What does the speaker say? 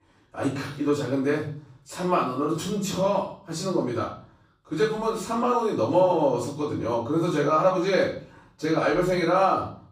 아이, 크기도 작은데, 3만원으로 퉁쳐. 하시는 겁니다. 그 제품은 3만원이 넘어섰거든요. 그래서 제가 할아버지, 제가 알바생이라